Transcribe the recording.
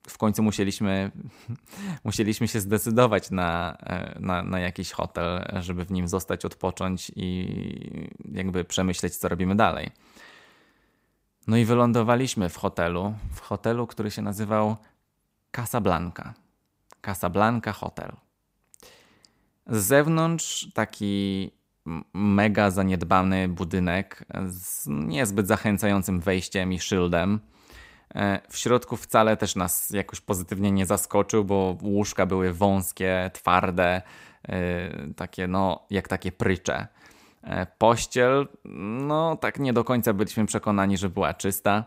W końcu musieliśmy musieliśmy się zdecydować na na, na jakiś hotel, żeby w nim zostać, odpocząć i jakby przemyśleć, co robimy dalej. No i wylądowaliśmy w hotelu, w hotelu, który się nazywał Casablanca. Casablanca Hotel. Z zewnątrz taki mega zaniedbany budynek z niezbyt zachęcającym wejściem i szyldem. W środku wcale też nas jakoś pozytywnie nie zaskoczył, bo łóżka były wąskie, twarde, takie no, jak takie prycze. Pościel, no tak nie do końca byliśmy przekonani, że była czysta,